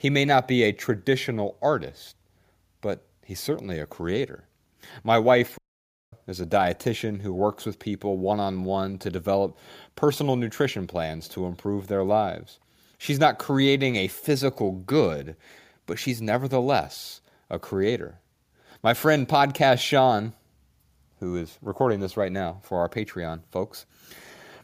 He may not be a traditional artist, but he's certainly a creator. My wife, Rebecca, is a dietitian who works with people one-on-one to develop personal nutrition plans to improve their lives. She's not creating a physical good, but she's nevertheless a creator. My friend Podcast Sean, who is recording this right now for our Patreon, folks,